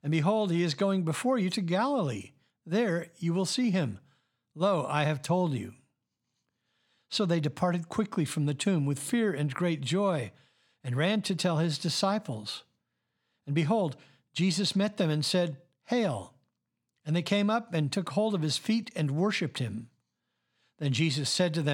And behold, he is going before you to Galilee. There you will see him. Lo, I have told you. So they departed quickly from the tomb with fear and great joy, and ran to tell his disciples. And behold, Jesus met them and said, Hail! And they came up and took hold of his feet and worshipped him. Then Jesus said to